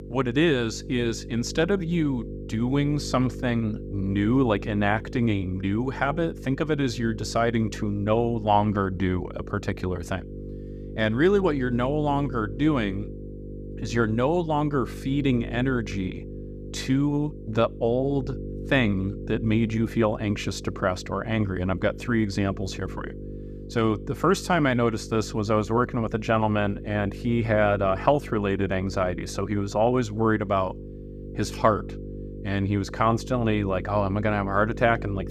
what it is, is instead of you doing something new, like enacting a new habit, think of it as you're deciding to no longer do a particular thing. And really, what you're no longer doing is you're no longer feeding energy to the old thing that made you feel anxious, depressed, or angry. And I've got three examples here for you. So the first time I noticed this was I was working with a gentleman and he had a health-related anxiety. So he was always worried about his heart, and he was constantly like, "Oh, am I gonna have a heart attack?" And like